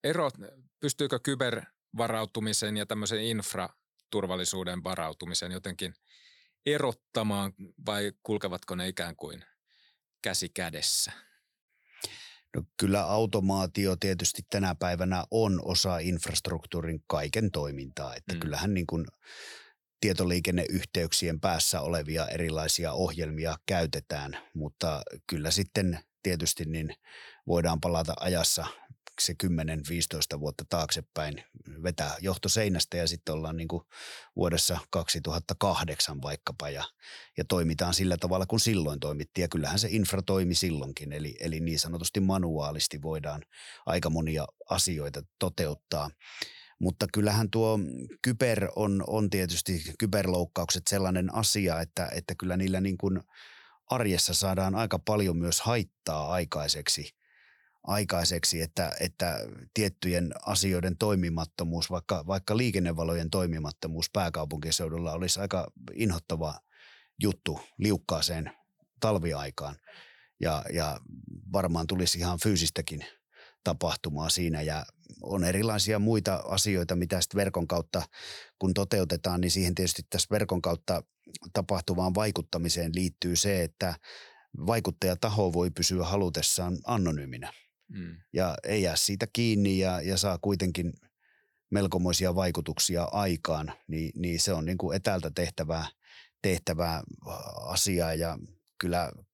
ero, pystyykö kybervarautumisen ja tämmöisen infraturvallisuuden varautumisen jotenkin? erottamaan, vai kulkevatko ne ikään kuin käsi kädessä? No, kyllä automaatio tietysti tänä päivänä on osa infrastruktuurin kaiken toimintaa, että mm. kyllähän niin kuin tietoliikenneyhteyksien päässä olevia erilaisia ohjelmia käytetään, mutta kyllä sitten tietysti niin voidaan palata ajassa se 10-15 vuotta taaksepäin vetää johto seinästä ja sitten ollaan niin vuodessa 2008 vaikkapa ja, ja toimitaan sillä tavalla kuin silloin toimittiin. Ja kyllähän se infra toimi silloinkin, eli, eli niin sanotusti manuaalisti voidaan aika monia asioita toteuttaa. Mutta kyllähän tuo kyber on, on tietysti kyberloukkaukset sellainen asia, että, että kyllä niillä niin kuin arjessa saadaan aika paljon myös haittaa aikaiseksi aikaiseksi että, että tiettyjen asioiden toimimattomuus vaikka vaikka liikennevalojen toimimattomuus pääkaupunkiseudulla olisi aika inhottava juttu liukkaaseen talviaikaan ja, ja varmaan tulisi ihan fyysistäkin tapahtumaa siinä ja on erilaisia muita asioita mitä sitten verkon kautta kun toteutetaan niin siihen tietysti tässä verkon kautta tapahtuvaan vaikuttamiseen liittyy se että vaikuttaja voi pysyä halutessaan anonymina Hmm. Ja ei jää siitä kiinni ja, ja, saa kuitenkin melkomoisia vaikutuksia aikaan, niin, niin se on niin etäältä tehtävää, tehtävää asiaa. Ja kyllä